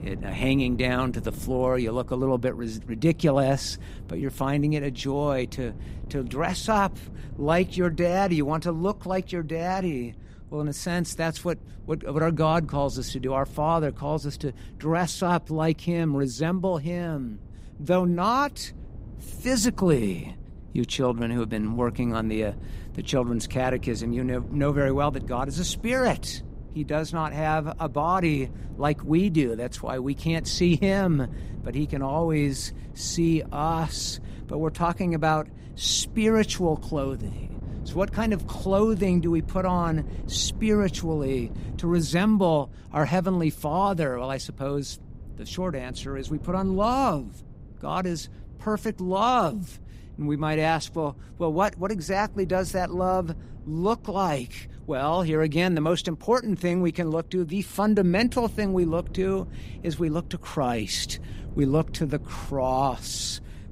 it uh, hanging down to the floor. You look a little bit res- ridiculous, but you're finding it a joy to, to dress up like your daddy. You want to look like your daddy. Well, in a sense, that's what, what, what our God calls us to do. Our father calls us to dress up like him, resemble him, though not physically. You children who have been working on the, uh, the children's catechism, you know, know very well that God is a spirit. He does not have a body like we do. That's why we can't see Him, but He can always see us. But we're talking about spiritual clothing. So, what kind of clothing do we put on spiritually to resemble our Heavenly Father? Well, I suppose the short answer is we put on love. God is perfect love. And we might ask, well, well, what what exactly does that love look like? Well, here again, the most important thing we can look to, the fundamental thing we look to is we look to Christ. we look to the cross.